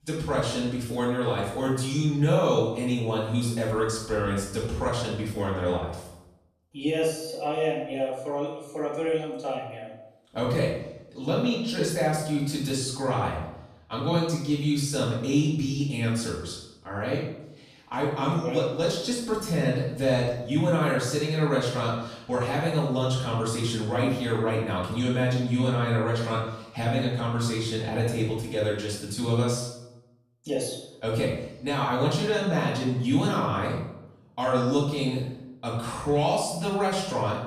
depression before in your life, or do you know anyone who's ever experienced depression before in their life? Yes, I am. Yeah, for a, for a very long time. Yeah. Okay. Let me just ask you to describe. I'm going to give you some A B answers. All right. I, I'm mm-hmm. l- let's just pretend that you and I are sitting in a restaurant. We're having a lunch conversation right here, right now. Can you imagine you and I in a restaurant having a conversation at a table together, just the two of us? Yes. Okay. Now, I want you to imagine you and I are looking across the restaurant